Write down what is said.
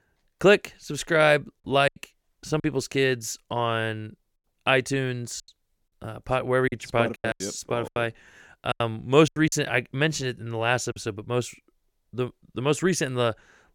click subscribe like some people's kids on itunes uh, pot, wherever you get your podcast spotify, podcasts, yep. spotify. Oh. Um, most recent i mentioned it in the last episode but most the the most recent and the